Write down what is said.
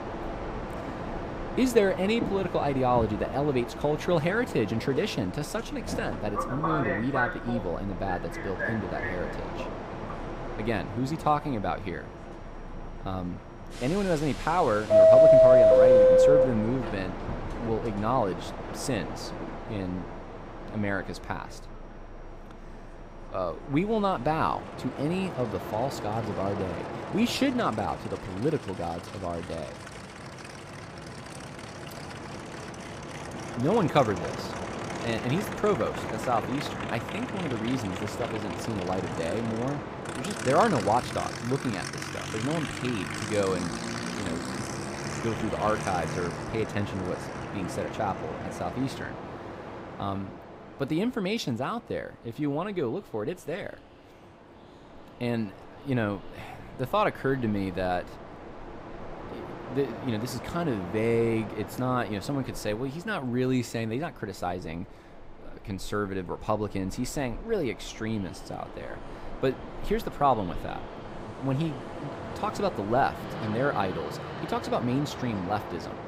Is there any political ideology that elevates cultural heritage and tradition to such an extent that it's unwilling to weed out the evil and the bad that's built into that heritage? Again, who's he talking about here? Um, anyone who has any power in the Republican Party on the right, in the conservative movement, will acknowledge sins in America's past. Uh, we will not bow to any of the false gods of our day. We should not bow to the political gods of our day. No one covered this. And, and he's the provost at Southeastern. I think one of the reasons this stuff isn't seeing the light of day more. There's just there are no watchdogs looking at this stuff. There's no one paid to go and, you know, go through the archives or pay attention to what's being said at Chapel at Southeastern. Um, but the information's out there. If you want to go look for it, it's there. And, you know, the thought occurred to me that the, you know, this is kind of vague. It's not, you know, someone could say, "Well, he's not really saying that he's not criticizing uh, conservative Republicans. He's saying really extremists out there." But here's the problem with that. When he talks about the left and their idols, he talks about mainstream leftism.